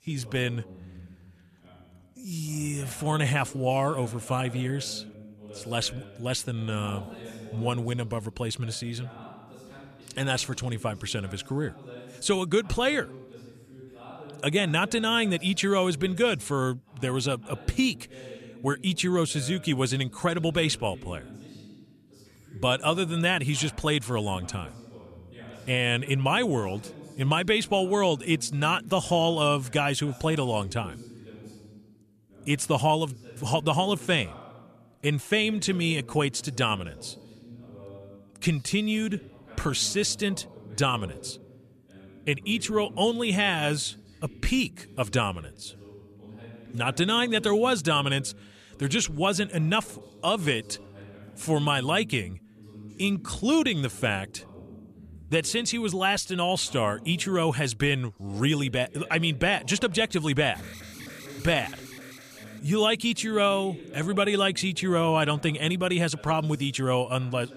he's been four and a half WAR over five years. It's less less than uh, one win above replacement a season, and that's for twenty five percent of his career. So a good player. Again, not denying that Ichiro has been good. For there was a, a peak where Ichiro Suzuki was an incredible baseball player, but other than that, he's just played for a long time, and in my world. In my baseball world it's not the hall of guys who have played a long time. It's the hall of the hall of fame. And fame to me equates to dominance. Continued persistent dominance. And each row only has a peak of dominance. Not denying that there was dominance, there just wasn't enough of it for my liking, including the fact that since he was last an All Star, Ichiro has been really bad. I mean, bad, just objectively bad, bad. You like Ichiro? Everybody likes Ichiro. I don't think anybody has a problem with Ichiro unless,